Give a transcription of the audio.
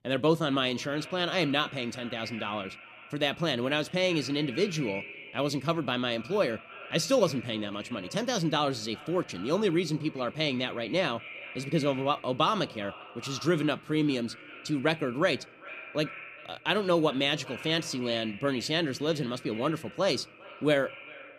and they're both on my insurance plan. I am not paying $10,000 for that plan. And when I was paying as an individual, I wasn't covered by my employer. I still wasn't paying that much money. $10,000 is a fortune. The only reason people are paying that right now is because of Obamacare, which has driven up premiums to record rates. Like, I don't know what magical fantasy land Bernie Sanders lives in. It must be a wonderful place where